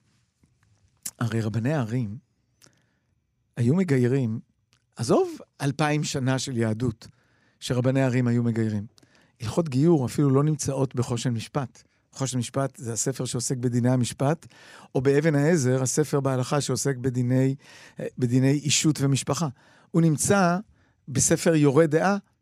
הרי רבני הרים היו מגיירים, עזוב אלפיים שנה של יהדות שרבני ערים היו מגיירים. הלכות גיור אפילו לא נמצאות בחושן משפט. הלכה של משפט זה הספר שעוסק בדיני המשפט, או באבן העזר, הספר בהלכה שעוסק בדיני, בדיני אישות ומשפחה. הוא נמצא בספר יורה דעה